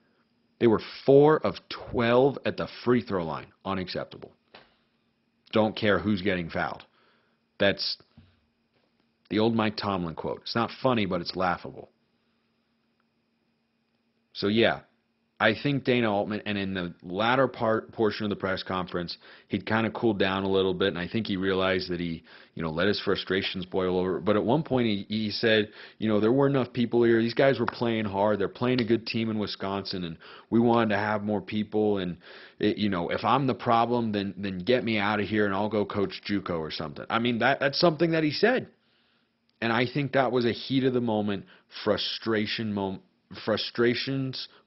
They were 4 of 12 at the free throw line. Unacceptable. Don't care who's getting fouled. That's the old Mike Tomlin quote. It's not funny, but it's laughable. So yeah, I think Dana Altman, and in the latter part portion of the press conference, he'd kind of cooled down a little bit, and I think he realized that he, you know, let his frustrations boil over. But at one point, he he said, "You know, there were enough people here. These guys were playing hard. They're playing a good team in Wisconsin, and we wanted to have more people. And you know, if I'm the problem, then then get me out of here, and I'll go coach JUCO or something." I mean, that's something that he said, and I think that was a heat of the moment frustration moment. Frustrations